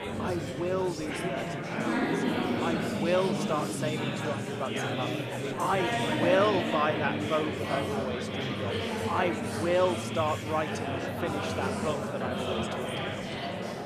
i will lose 30 pounds i will start saving 200 bucks a month i will buy that boat that i've always dreamed of i will start writing and finish that book that i've always talked about